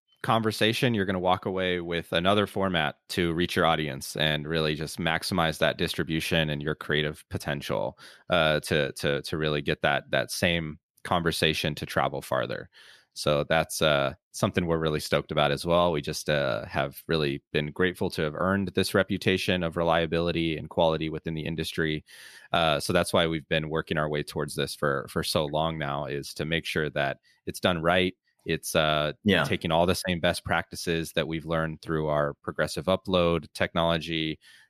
conversation, you're going to walk away with another format to reach your audience and really just maximize that distribution and your creative potential uh, to, to to really get that that same conversation to travel farther. So that's uh, something we're really stoked about as well. We just uh, have really been grateful to have earned this reputation of reliability and quality within the industry. Uh, so that's why we've been working our way towards this for for so long now is to make sure that it's done right. It's uh, yeah. taking all the same best practices that we've learned through our progressive upload technology